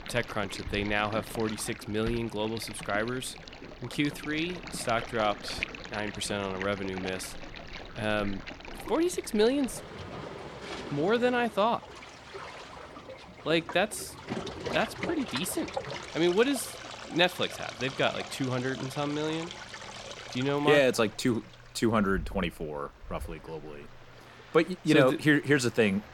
TechCrunch that they now have forty six million global subscribers in Q three. Stock dropped nine percent on a revenue miss. Um, forty six millions. More than I thought, like that's that's pretty decent. I mean, what does Netflix have? They've got like two hundred and some million do you know Mark? yeah it's like two two hundred twenty four roughly globally but you so know th- here here's the thing